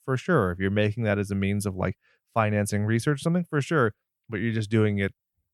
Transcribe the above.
for sure if you're making that as a means of like financing research something for sure but you're just doing it